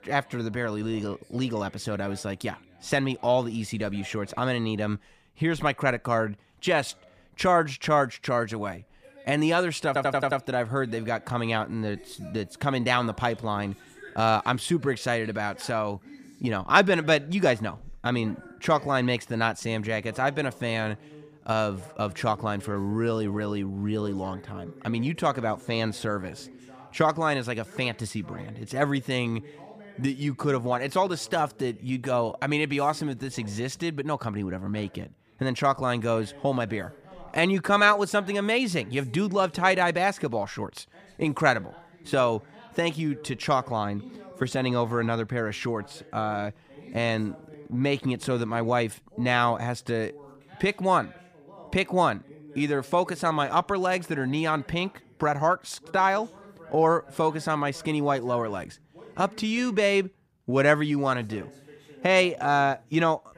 after the barely legal legal episode, I was like, "Yeah, send me all the ECW shorts. I'm going to need them. Here's my credit card. Just charge, charge, charge away." And the other stuff that I've heard they've got coming out and that's that's coming down the pipeline. Uh, i'm super excited about so you know i've been but you guys know i mean chalkline makes the not sam jackets i've been a fan of of chalkline for a really really really long time i mean you talk about fan service chalkline is like a fantasy brand it's everything that you could have wanted it's all the stuff that you go i mean it'd be awesome if this existed but no company would ever make it and then chalkline goes hold my beer and you come out with something amazing you have dude love tie-dye basketball shorts incredible so Thank you to Chalkline for sending over another pair of shorts uh, and making it so that my wife now has to pick one. Pick one. Either focus on my upper legs that are neon pink, Bret Hart style, or focus on my skinny white lower legs. Up to you, babe. Whatever you want to do. Hey, uh, you know,